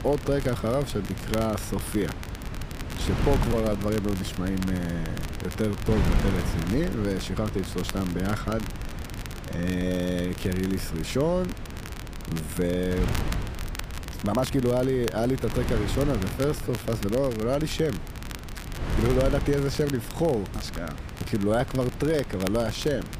טרק אחריו שנקרא סופיה. שפה כבר הדברים לא נשמעים יותר טוב ויותר רציני ושחררתי את שלושתם ביחד. כריליס ראשון. ו... ממש כאילו היה לי היה לי את הטרק הראשון הזה פרסטופס ולא לא היה לי שם. כאילו לא ידעתי איזה שם לבחור. מה שקרה. היה כבר טרק אבל לא היה שם.